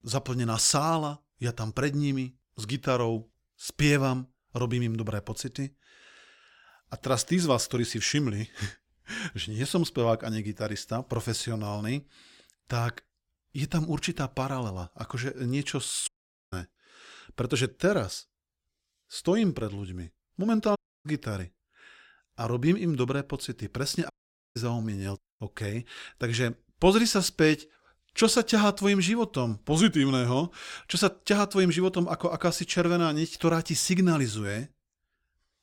Zaplnená sála, ja tam pred nimi, s gitarou, spievam, robím im dobré pocity. A teraz tí z vás, ktorí si všimli... Že nie som spevák ani gitarista, profesionálny, tak je tam určitá paralela, akože niečo súbežné. Pretože teraz stojím pred ľuďmi, momentálne gitary, a robím im dobré pocity, presne zaumienil. Okay? Takže pozri sa späť, čo sa ťahá tvojim životom, pozitívneho, čo sa ťahá tvojim životom, ako akási červená niť, ktorá ti signalizuje